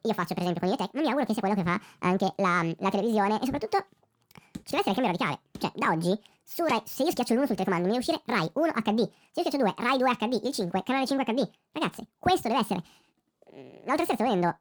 io faccio, per esempio, con IoTech, ma mi auguro che sia quello che fa anche la, la televisione e soprattutto ci deve essere il cambio radicale. Cioè, da oggi, su Rai, se io schiaccio l'1 sul telecomando, mi deve uscire RAI 1 HD. Se io schiaccio 2, RAI 2 HD. Il 5, canale 5 HD. Ragazzi, questo deve essere... L'altra sera sto vedendo